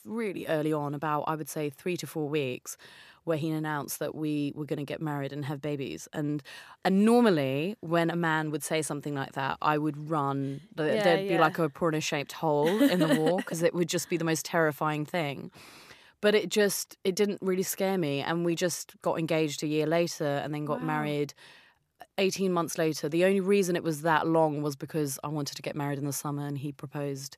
really early on about i would say 3 to 4 weeks where he announced that we were going to get married and have babies and and normally when a man would say something like that i would run yeah, there'd yeah. be like a porno shaped hole in the wall because it would just be the most terrifying thing but it just it didn't really scare me and we just got engaged a year later and then got wow. married 18 months later, the only reason it was that long was because I wanted to get married in the summer and he proposed